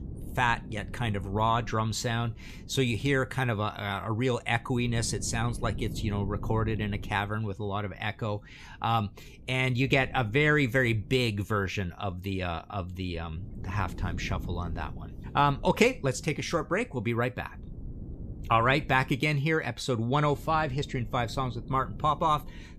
fat yet kind of raw drum sound so you hear kind of a, a real echoiness it sounds like it's you know recorded in a cavern with a lot of echo um, and you get a very very big version of the uh of the um the halftime shuffle on that one um okay let's take a short break we'll be right back all right, back again here, episode 105, History and Five Songs with Martin Popoff,